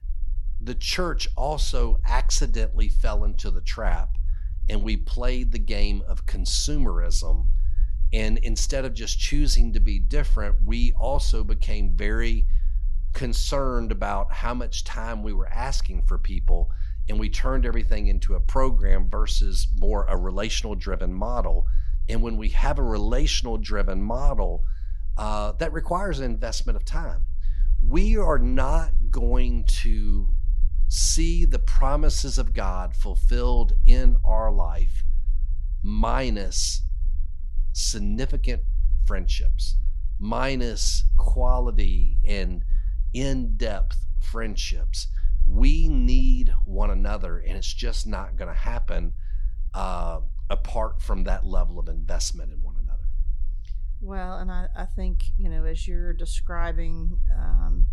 the church also accidentally fell into the trap and we played the game of consumerism. And instead of just choosing to be different, we also became very concerned about how much time we were asking for people. And we turned everything into a program versus more a relational driven model. And when we have a relational driven model, uh, that requires an investment of time. We are not going to see the promises of God fulfilled in our life, minus significant friendships, minus quality and in depth friendships. We need one another, and it's just not going to happen. Uh, apart from that level of investment in one another well and i, I think you know as you're describing um,